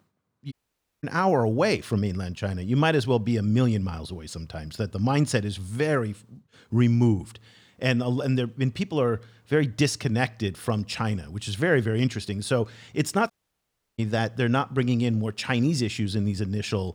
you you're an hour away from mainland China, you might as well be a million miles away. Sometimes that the mindset is very removed, and and, there, and people are. Very disconnected from China, which is very, very interesting. So it's not that they're not bringing in more Chinese issues in these initial